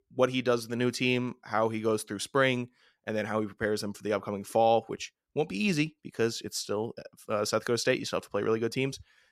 what he does with the new team, how he goes through spring, and then how he prepares them for the upcoming fall, which won't be easy because it's still uh, South Dakota State. You still have to play really good teams.